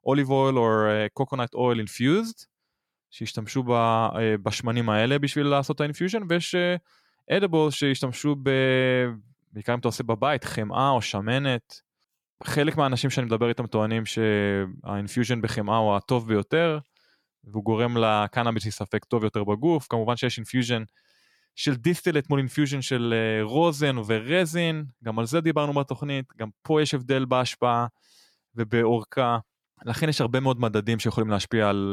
אוליב אול או קוקונט אול אינפיוזד, שהשתמשו בשמנים האלה בשביל לעשות את האינפיוזן, ויש אדיבולס uh, שהשתמשו בעיקר אם אתה עושה בבית חמאה או שמנת. חלק מהאנשים שאני מדבר איתם טוענים שהאינפיוז'ן בחמאה הוא הטוב ביותר והוא גורם לקנאביס ספק טוב יותר בגוף. כמובן שיש אינפיוז'ן של דיסטיל אתמול אינפיוז'ן של רוזן ורזין, גם על זה דיברנו בתוכנית, גם פה יש הבדל בהשפעה ובאורכה. לכן יש הרבה מאוד מדדים שיכולים להשפיע על,